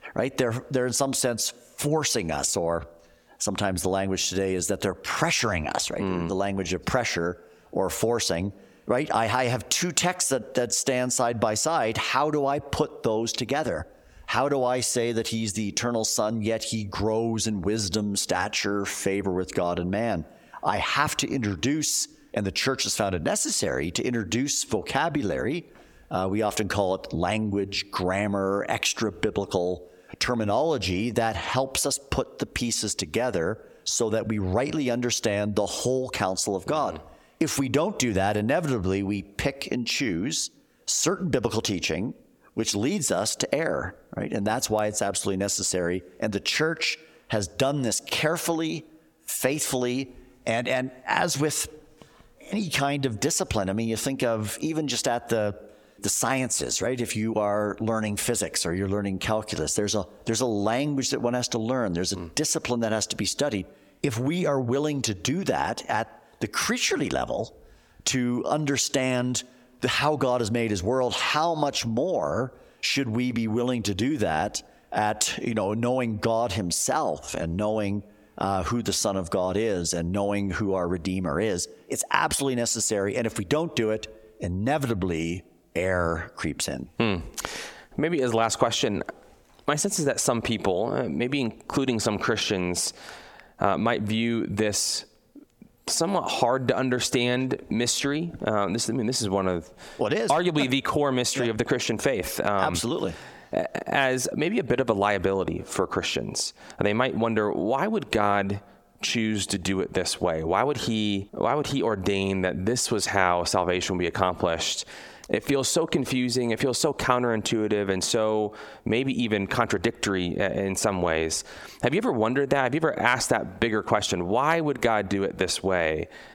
right? They're, they're in some sense forcing us, or sometimes the language today is that they're pressuring us, right? Mm. The language of pressure or forcing, right? I, I have two texts that, that stand side by side. How do I put those together? How do I say that He's the eternal Son, yet He grows in wisdom, stature, favor with God and man? I have to introduce, and the church has found it necessary to introduce vocabulary. Uh, we often call it language, grammar, extra-biblical terminology that helps us put the pieces together so that we rightly understand the whole counsel of God. If we don't do that, inevitably we pick and choose certain biblical teaching, which leads us to error, right? And that's why it's absolutely necessary. And the church has done this carefully, faithfully, and and as with any kind of discipline. I mean, you think of even just at the the sciences right if you are learning physics or you're learning calculus there's a there's a language that one has to learn there's a discipline that has to be studied if we are willing to do that at the creaturely level to understand the, how god has made his world how much more should we be willing to do that at you know knowing god himself and knowing uh, who the son of god is and knowing who our redeemer is it's absolutely necessary and if we don't do it inevitably air creeps in mm. maybe as a last question my sense is that some people maybe including some christians uh, might view this somewhat hard to understand mystery uh, this, i mean this is one of what well, is arguably but, the core mystery yeah. of the christian faith um, absolutely as maybe a bit of a liability for christians they might wonder why would god choose to do it this way why would he, why would he ordain that this was how salvation would be accomplished it feels so confusing. It feels so counterintuitive, and so maybe even contradictory in some ways. Have you ever wondered that? Have you ever asked that bigger question: Why would God do it this way?